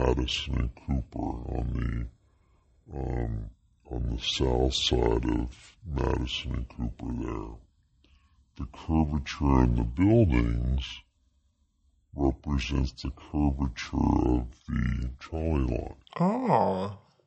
and Cooper, on the, um, on the south side of Madison and Cooper, there, the curvature in the buildings represents the curvature of the trolley line. Ah.